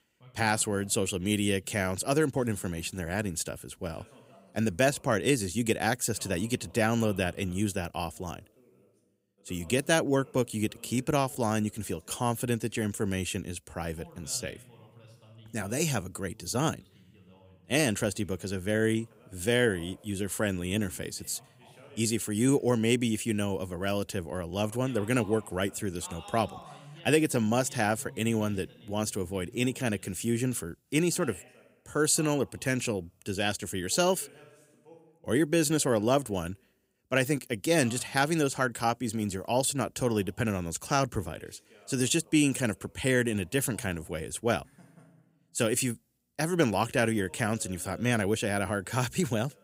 passwords social media accounts other important information they're adding stuff as well and the best part is is you get access to that you get to download that and use that offline so you get that workbook, you get to keep it offline, you can feel confident that your information is private and safe. Now, they have a great design, and TrustyBook has a very very user-friendly interface. It's easy for you or maybe if you know of a relative or a loved one, they're going to work right through this no problem. I think it's a must-have for anyone that wants to avoid any kind of confusion for any sort of personal or potential disaster for yourself or your business or a loved one. But I think, again, just having those hard copies means you're also not totally dependent on those cloud providers. So there's just being kind of prepared in a different kind of way as well. So if you've ever been locked out of your accounts and you thought, man, I wish I had a hard copy, well,